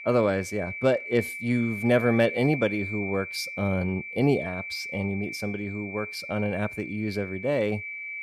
Otherwise, yeah. But if you've never met anybody who works on any apps and you meet somebody who works on an app that you use every day,